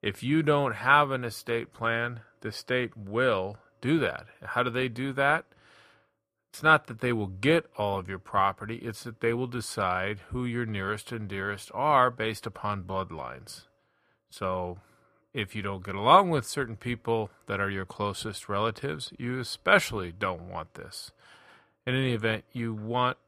If you don't have an estate plan, the state will do that. How do they do that? It's not that they will get all of your property, it's that they will decide who your nearest and dearest are based upon bloodlines. So, if you don't get along with certain people that are your closest relatives, you especially don't want this. In any event, you want